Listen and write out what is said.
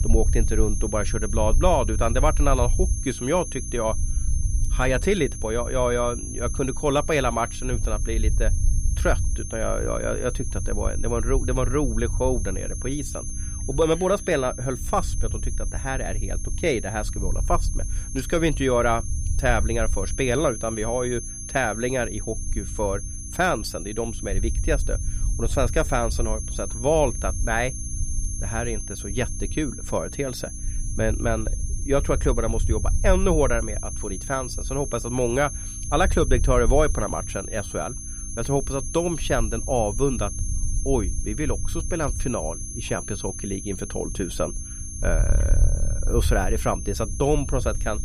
de åkte inte runt och bara körde blad, blad utan det var en annan hockey som jag tyckte jag hajade till lite på. Jag, jag, jag, jag kunde kolla på hela matchen utan att bli lite trött. utan Jag, jag, jag tyckte att det var, det, var en ro, det var en rolig show där nere på isen. Och, men båda spelarna höll fast med att de tyckte att det här är helt okej, okay, det här ska vi hålla fast med. Nu ska vi inte göra tävlingar för spelarna utan vi har ju tävlingar i hockey för fansen, det är de som är det viktigaste. Och de svenska fansen har på sätt valt att nej, det här är inte så jättekul företeelse. Men, men jag tror att klubbarna måste jobba ännu hårdare med att få dit fansen. Så jag hoppas jag att många, alla klubbdirektörer var ju på den här matchen i SHL. Jag, tror, jag hoppas att de kände en avund att oj, vi vill också spela en final i Champions Hockey League inför 12000. Eh, och sådär i framtiden så att de på något sätt kan